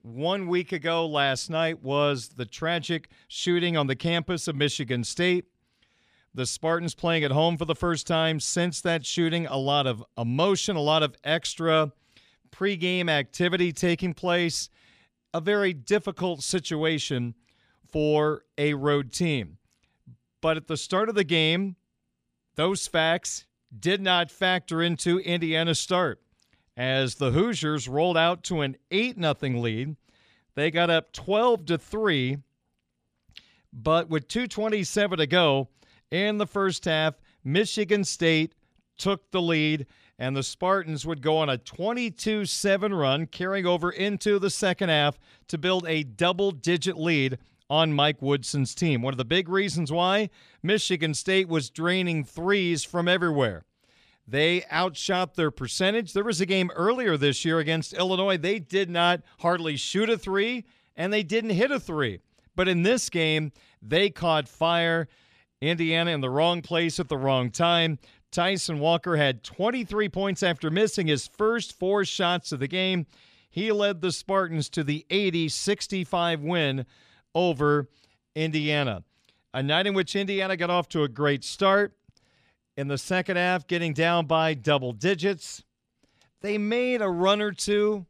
One week ago, last night, was the tragic shooting on the campus of Michigan State the spartans playing at home for the first time since that shooting, a lot of emotion, a lot of extra pregame activity taking place, a very difficult situation for a road team. but at the start of the game, those facts did not factor into indiana's start. as the hoosiers rolled out to an 8-0 lead, they got up 12 to 3. but with 227 to go, in the first half, Michigan State took the lead, and the Spartans would go on a 22 7 run, carrying over into the second half to build a double digit lead on Mike Woodson's team. One of the big reasons why Michigan State was draining threes from everywhere. They outshot their percentage. There was a game earlier this year against Illinois, they did not hardly shoot a three, and they didn't hit a three. But in this game, they caught fire. Indiana in the wrong place at the wrong time. Tyson Walker had 23 points after missing his first four shots of the game. He led the Spartans to the 80 65 win over Indiana. A night in which Indiana got off to a great start in the second half, getting down by double digits. They made a run or two,